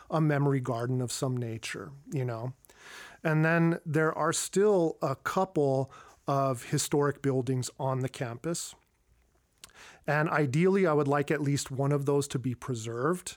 a memory garden of some nature, you know? And then there are still a couple of historic buildings on the campus. And ideally, I would like at least one of those to be preserved